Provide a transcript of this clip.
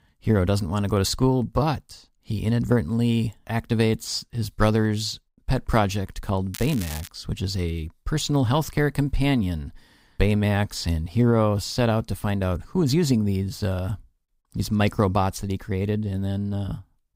Hiro oh. doesn't want to go to school, but he inadvertently activates his brother's. Pet project called Baymax, which is a personal healthcare companion. Baymax and Hero set out to find out who was using these, uh, these micro bots that he created. And then,